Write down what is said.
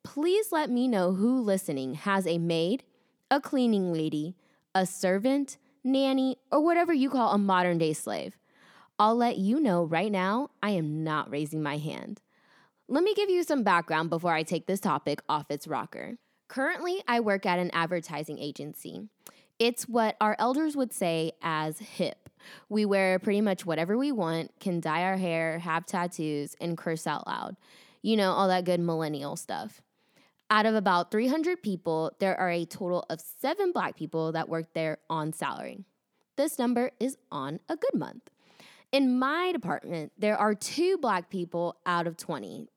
please let me know who listening has a maid, a cleaning lady, a servant, nanny, or whatever you call a modern day slave. I'll let you know right now, I am not raising my hand. Let me give you some background before I take this topic off its rocker. Currently, I work at an advertising agency. It's what our elders would say as hip. We wear pretty much whatever we want, can dye our hair, have tattoos, and curse out loud. You know, all that good millennial stuff. Out of about 300 people, there are a total of seven Black people that work there on salary. This number is on a good month. In my department, there are two Black people out of 20.